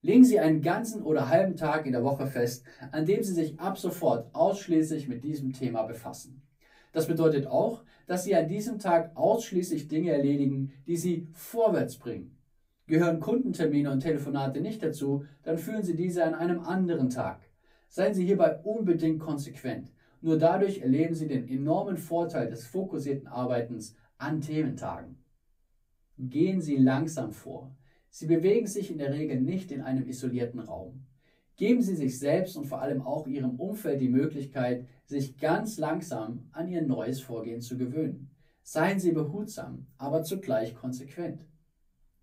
Legen Sie einen ganzen oder halben Tag in der Woche fest, an dem Sie sich ab sofort ausschließlich mit diesem Thema befassen. Das bedeutet auch, dass Sie an diesem Tag ausschließlich Dinge erledigen, die Sie vorwärts bringen. Gehören Kundentermine und Telefonate nicht dazu, dann führen Sie diese an einem anderen Tag. Seien Sie hierbei unbedingt konsequent. Nur dadurch erleben Sie den enormen Vorteil des fokussierten Arbeitens an Thementagen. Gehen Sie langsam vor. Sie bewegen sich in der Regel nicht in einem isolierten Raum. Geben Sie sich selbst und vor allem auch Ihrem Umfeld die Möglichkeit, sich ganz langsam an Ihr neues Vorgehen zu gewöhnen. Seien Sie behutsam, aber zugleich konsequent.